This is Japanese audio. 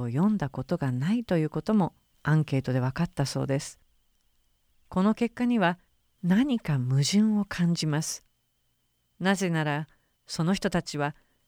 読んだことがないということもアンケートで分かったそうです。この結果には何か矛盾を感じます。なぜなら、その人たちは